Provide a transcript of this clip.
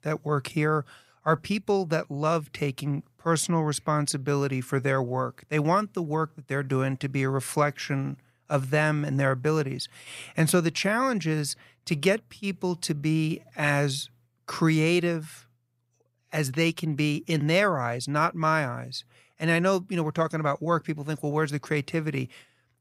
that work here are people that love taking personal responsibility for their work. They want the work that they're doing to be a reflection of them and their abilities. And so the challenge is to get people to be as creative as they can be in their eyes, not my eyes. And I know, you know, we're talking about work. People think, well, where's the creativity?